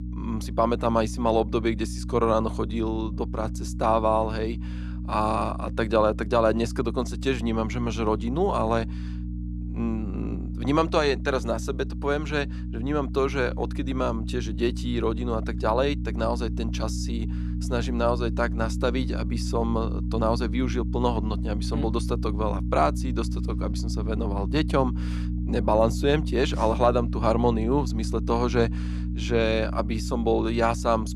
si pamätám aj si mal obdobie, kde si skoro ráno chodil do práce, stával, hej a, a tak ďalej a tak ďalej. A dneska dokonca tiež vnímam, že máš rodinu, ale Vnímam to aj teraz na sebe, to poviem, že, že vnímam to, že odkedy mám tiež deti, rodinu a tak ďalej, tak naozaj ten čas si snažím naozaj tak nastaviť, aby som to naozaj využil plnohodnotne, aby som bol dostatok veľa v práci, dostatok, aby som sa venoval deťom. Nebalansujem tiež, ale hľadám tú harmóniu v zmysle toho, že, že aby som bol ja sám